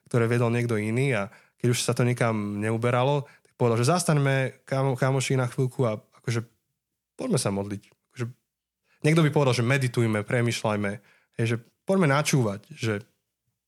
ktoré vedol niekto iný a keď už sa to nikam neuberalo, tak povedal, že zastaňme kamo, kamoši na chvíľku a akože poďme sa modliť. Niekto by povedal, že meditujme, premyšľajme, hej, že poďme načúvať, že